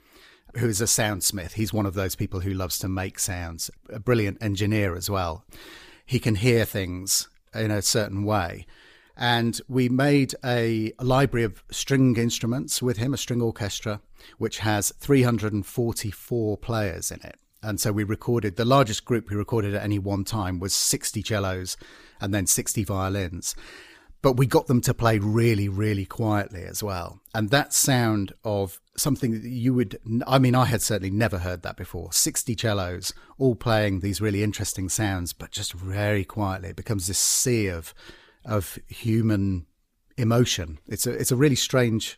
Who is a soundsmith? He's one of those people who loves to make sounds, a brilliant engineer as well. He can hear things in a certain way. And we made a library of string instruments with him, a string orchestra, which has 344 players in it. And so we recorded the largest group we recorded at any one time was 60 cellos and then 60 violins but we got them to play really, really quietly as well. and that sound of something that you would, i mean, i had certainly never heard that before. 60 cellos, all playing these really interesting sounds, but just very quietly. it becomes this sea of, of human emotion. It's a, it's a really strange